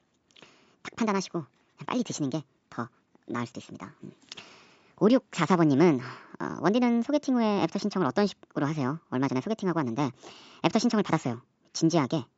딱 판단하시고 그냥 빨리 드시는 게더 나을 수도 있습니다 5644번님은 어, 원디는 소개팅 후에 애프터 신청을 어떤 식 으로 하세요. 얼마 전에 소개팅 하고 왔는데 애프터 신청을 받았어요. 진지하게